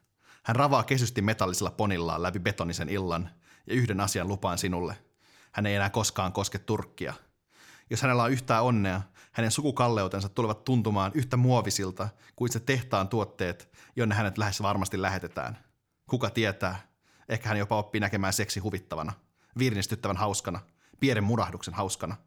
Hän ravaa kesysti metallisella ponillaan läpi betonisen illan ja yhden asian lupaan sinulle. Hän ei enää koskaan koske turkkia. Jos hänellä on yhtään onnea, hänen sukukalleutensa tulevat tuntumaan yhtä muovisilta kuin se tehtaan tuotteet, jonne hänet lähes varmasti lähetetään. Kuka tietää, ehkä hän jopa oppi näkemään seksi huvittavana, virnistyttävän hauskana, pienen murahduksen hauskana,